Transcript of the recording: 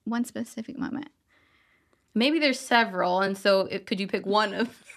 one specific moment Maybe there's several and so it, could you pick one of the